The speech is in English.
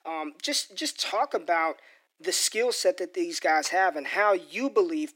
um, just just talk about the skill set that these guys have, and how you believe